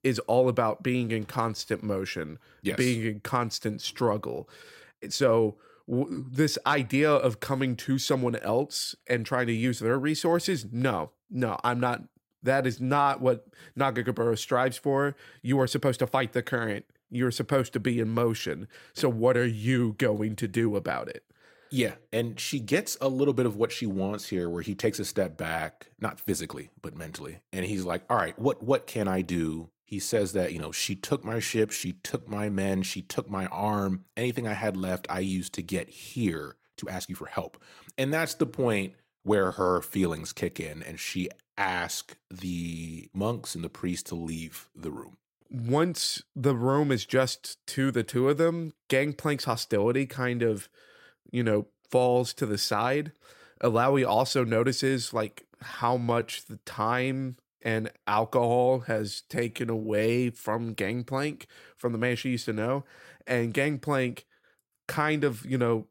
is all about being in constant motion yes. being in constant struggle so w- this idea of coming to someone else and trying to use their resources no no i'm not that is not what nagakabura strives for you are supposed to fight the current you're supposed to be in motion so what are you going to do about it yeah and she gets a little bit of what she wants here where he takes a step back not physically but mentally and he's like all right what what can i do he says that you know she took my ship she took my men she took my arm anything i had left i used to get here to ask you for help and that's the point where her feelings kick in and she Ask the monks and the priest to leave the room. Once the room is just to the two of them, Gangplank's hostility kind of, you know, falls to the side. Alawi also notices, like, how much the time and alcohol has taken away from Gangplank, from the man she used to know. And Gangplank kind of, you know,